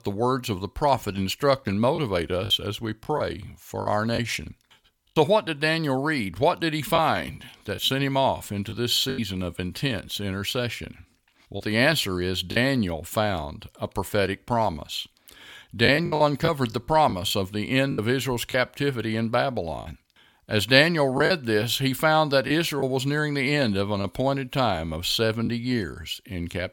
the words of the prophet instruct and motivate us as we pray for our nation. So, what did Daniel read? What did he find that sent him off into this season of intense intercession? Well, the answer is Daniel found a prophetic promise. Daniel uncovered the promise of the end of Israel's captivity in Babylon. As Daniel read this, he found that Israel was nearing the end of an appointed time of 70 years in